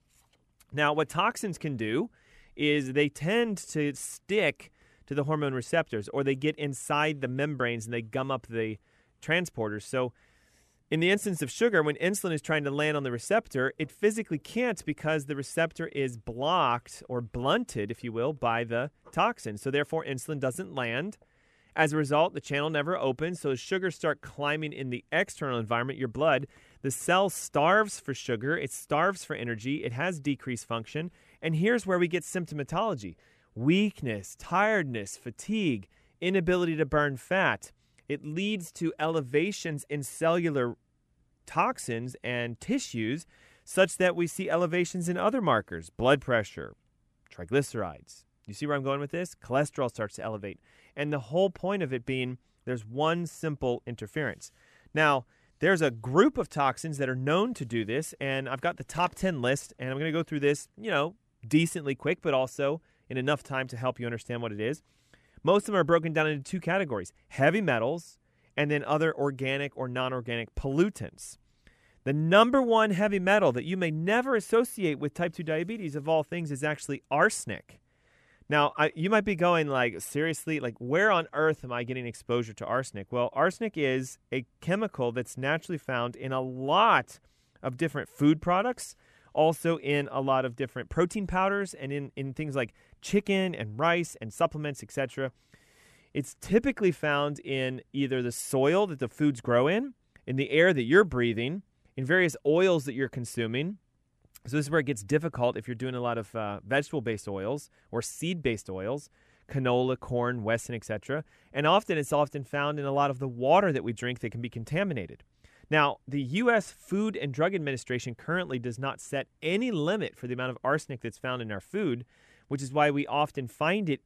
Now, what toxins can do is they tend to stick to the hormone receptors or they get inside the membranes and they gum up the transporters. So, in the instance of sugar, when insulin is trying to land on the receptor, it physically can't because the receptor is blocked or blunted, if you will, by the toxin. So, therefore, insulin doesn't land as a result the channel never opens so as sugars start climbing in the external environment your blood the cell starves for sugar it starves for energy it has decreased function and here's where we get symptomatology weakness tiredness fatigue inability to burn fat it leads to elevations in cellular toxins and tissues such that we see elevations in other markers blood pressure triglycerides you see where I'm going with this? Cholesterol starts to elevate and the whole point of it being there's one simple interference. Now, there's a group of toxins that are known to do this and I've got the top 10 list and I'm going to go through this, you know, decently quick but also in enough time to help you understand what it is. Most of them are broken down into two categories: heavy metals and then other organic or non-organic pollutants. The number one heavy metal that you may never associate with type 2 diabetes of all things is actually arsenic now I, you might be going like seriously like where on earth am i getting exposure to arsenic well arsenic is a chemical that's naturally found in a lot of different food products also in a lot of different protein powders and in, in things like chicken and rice and supplements etc it's typically found in either the soil that the foods grow in in the air that you're breathing in various oils that you're consuming so this is where it gets difficult if you're doing a lot of uh, vegetable-based oils or seed-based oils canola corn wesson et cetera and often it's often found in a lot of the water that we drink that can be contaminated now the u.s food and drug administration currently does not set any limit for the amount of arsenic that's found in our food which is why we often find it